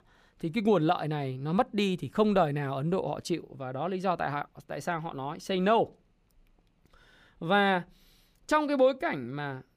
Thì cái nguồn lợi này nó mất đi thì không đời nào Ấn Độ họ chịu và đó lý do tại tại sao họ nói say no. Và trong cái bối cảnh mà